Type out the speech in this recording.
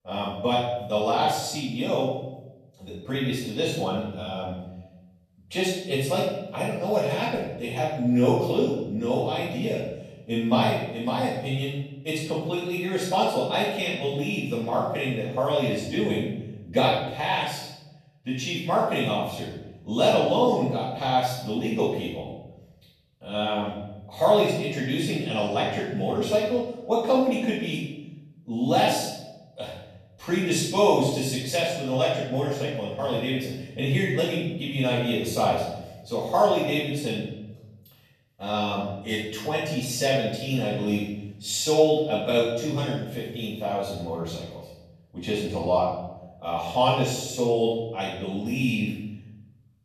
but the last CEO that previous to this one um, just it's like i don't know what happened they have no clue no idea in my in my opinion it's completely irresponsible i can't believe the marketing that harley is doing got past the chief marketing officer let alone got past the legal people um, harley's introducing an electric motorcycle what company could be less Predisposed to success with an electric motorcycle in Harley Davidson. And here, let me give you an idea of the size. So, Harley Davidson um, in 2017, I believe, sold about 215,000 motorcycles, which isn't a lot. Uh, Honda sold, I believe,